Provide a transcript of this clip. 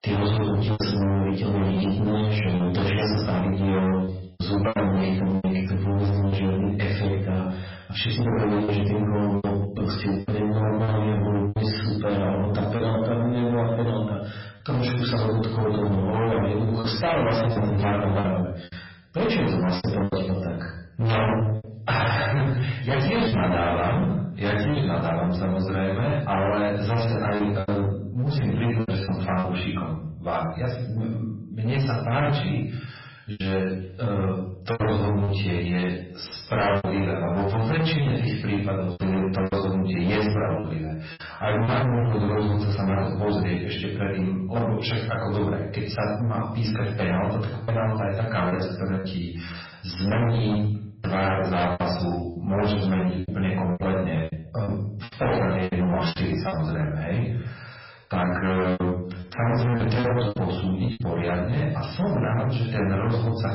tie rozhodnutia sú neuveriteľne rigidné, že držia sa pravidiel zúbami, nechtami, aj keď to vôbec nemá žiadny efekt. A, a všetci dobre vieme, že ten gól bol proste úplne normálny a bol úplne super, alebo tá penálta nebola penálta. Trošku sa ho dotkol tou nohou a jednoducho stále vlastne na ten var nadávame. Prečo je to vlastne podľa teba tak? No, ja tiež nadávam, ja tiež nadávam samozrejme, ale zase aj e, musím priznať, že som fanúšikom VAR. Ja, mne sa páči, že e, to rozhodnutie je spravodlivé, lebo vo väčšine tých prípadov to, je, to rozhodnutie je spravodlivé. Ak má možnosť rozhodca sa na to pozrieť ešte predtým, lebo však ako dobre, keď sa má pískať penálta, tak penálta je taká vec, ktorá ti zmení, tvár zápasu môže zmeniť úplne kompletne, v pokiaľ nie je 0-4 samozrejme, hej. Tak samozrejme treba to posúdiť poriadne a som rád, že ten rozhod sa